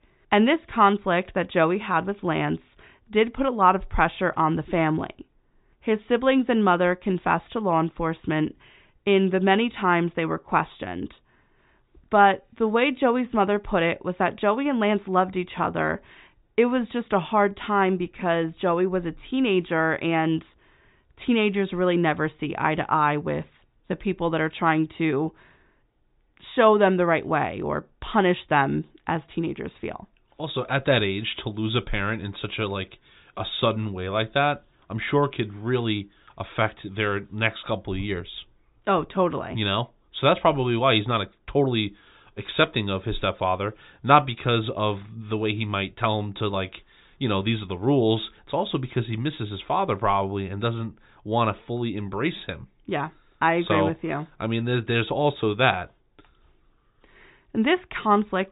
And this conflict that Joey had with Lance. Did put a lot of pressure on the family. His siblings and mother confessed to law enforcement in the many times they were questioned. But the way Joey's mother put it was that Joey and Lance loved each other. It was just a hard time because Joey was a teenager and teenagers really never see eye to eye with the people that are trying to show them the right way or punish them as teenagers feel. Also, at that age, to lose a parent in such a, like, a sudden way like that, I'm sure could really affect their next couple of years. Oh, totally. You know? So that's probably why he's not a, totally accepting of his stepfather, not because of the way he might tell him to, like, you know, these are the rules. It's also because he misses his father, probably, and doesn't want to fully embrace him. Yeah, I agree so, with you. I mean, there's, there's also that. This conflict